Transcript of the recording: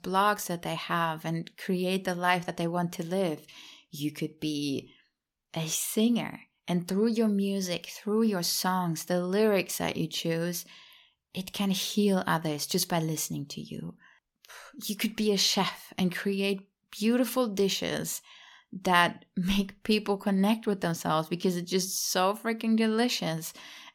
blocks that they have and create the life that they want to live. You could be a singer and through your music, through your songs, the lyrics that you choose. It can heal others just by listening to you. You could be a chef and create beautiful dishes that make people connect with themselves because it's just so freaking delicious.